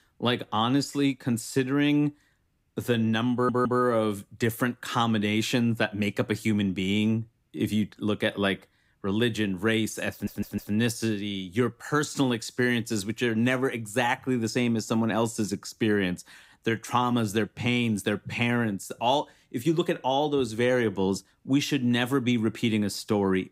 Like, honestly, considering the number of different combinations that make up a human being. If you look at like religion, race, ethnicity, your personal experiences, which are never exactly the same as someone else's experience, their traumas, their pains, their parents, all, if you look at all those variables, we should never be repeating a story